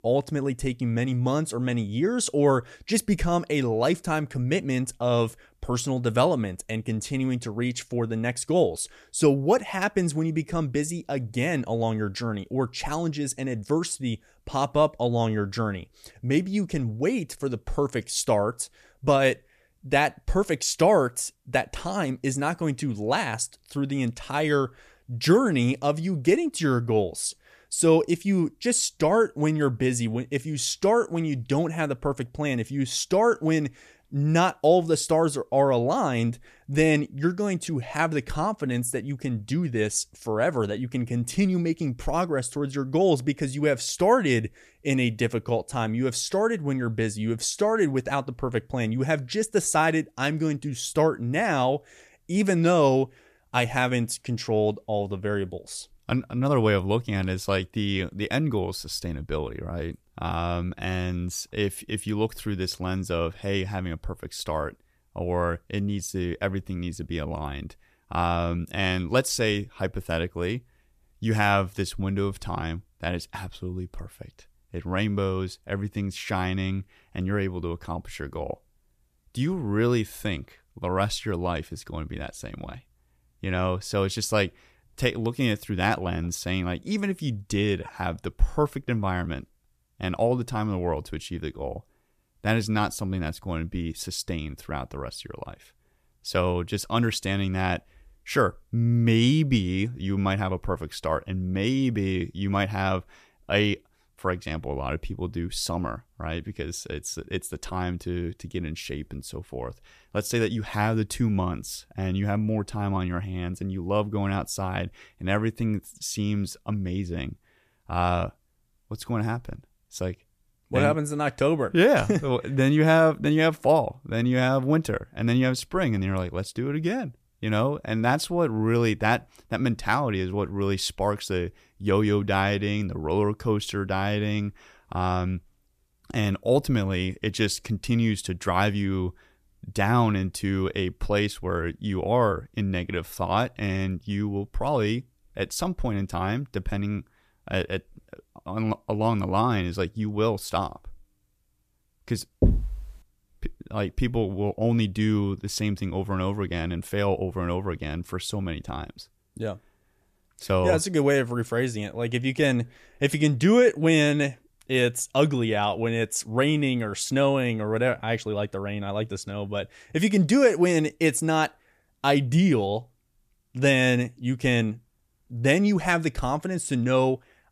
ultimately take you many months or many years, or just become a lifetime commitment of. Personal development and continuing to reach for the next goals. So, what happens when you become busy again along your journey or challenges and adversity pop up along your journey? Maybe you can wait for the perfect start, but that perfect start, that time is not going to last through the entire journey of you getting to your goals. So, if you just start when you're busy, if you start when you don't have the perfect plan, if you start when not all of the stars are aligned, then you're going to have the confidence that you can do this forever, that you can continue making progress towards your goals because you have started in a difficult time. You have started when you're busy. You have started without the perfect plan. You have just decided, I'm going to start now, even though I haven't controlled all the variables. An- another way of looking at it is like the, the end goal is sustainability, right? Um, and if, if you look through this lens of, Hey, having a perfect start or it needs to, everything needs to be aligned. Um, and let's say hypothetically you have this window of time that is absolutely perfect. It rainbows, everything's shining and you're able to accomplish your goal. Do you really think the rest of your life is going to be that same way? You know? So it's just like take, looking at it through that lens saying like, even if you did have the perfect environment. And all the time in the world to achieve the goal, that is not something that's going to be sustained throughout the rest of your life. So, just understanding that, sure, maybe you might have a perfect start, and maybe you might have a, for example, a lot of people do summer, right? Because it's, it's the time to, to get in shape and so forth. Let's say that you have the two months and you have more time on your hands and you love going outside and everything th- seems amazing. Uh, what's going to happen? It's like what and, happens in October yeah so then you have then you have fall then you have winter and then you have spring and then you're like let's do it again you know and that's what really that that mentality is what really sparks the yo-yo dieting the roller coaster dieting um, and ultimately it just continues to drive you down into a place where you are in negative thought and you will probably at some point in time depending at, at Along the line is like you will stop, because like people will only do the same thing over and over again and fail over and over again for so many times. Yeah. So that's a good way of rephrasing it. Like if you can, if you can do it when it's ugly out, when it's raining or snowing or whatever. I actually like the rain. I like the snow. But if you can do it when it's not ideal, then you can. Then you have the confidence to know.